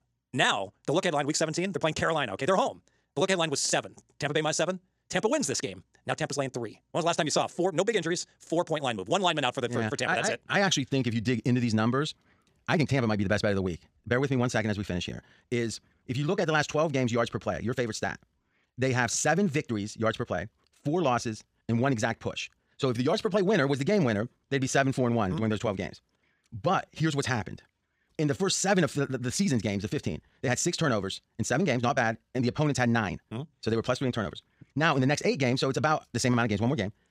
now the look ahead line week 17 they're playing carolina okay they're home the look ahead line was seven tampa bay minus seven tampa wins this game now tampa's laying three when was the last time you saw? Four, no big injuries, four point line move, one lineman out for the for, yeah. for Tampa. That's I, I, it. I actually think if you dig into these numbers, I think Tampa might be the best bet of the week. Bear with me one second as we finish here. Is if you look at the last 12 games, yards per play, your favorite stat, they have seven victories, yards per play, four losses, and one exact push. So if the yards per play winner was the game winner. They'd be seven, four, and one mm-hmm. during those 12 games. But here's what's happened. In the first seven of the, the, the season's games, the 15, they had six turnovers in seven games, not bad, and the opponents had nine. Mm-hmm. So they were plus three in turnovers. Now, in the next eight games, so it's about the same amount of games, one more game,